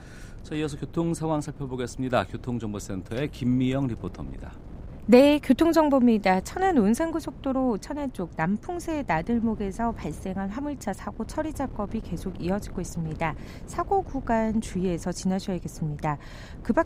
자, 이어서 교통 상황 살펴보겠습니다. 교통정보센터의 김미영 리포터입니다. 네, 교통정보입니다. 천안 온산고 속도로 천안 쪽남풍새 나들목에서 발생한 화물차 사고 처리작업이 계속 이어지고 있습니다. 사고 구간 주의해서 지나셔야겠습니다. 그